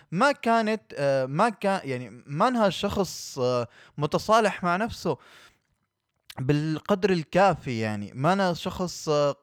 ما كانت ما كان يعني ما شخص متصالح مع نفسه بالقدر الكافي يعني ما انا شخص